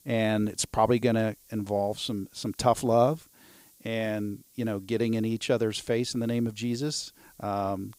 And it's probably going to involve some some tough love. And you know, getting in each other's face in the name of Jesus um,